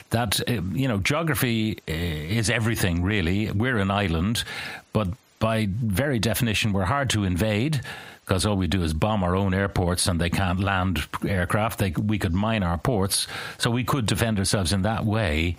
that, you know, geography is everything, really. We're an island, but by very definition, we're hard to invade because all we do is bomb our own airports and they can't land aircraft. They, we could mine our ports, so we could defend ourselves in that way,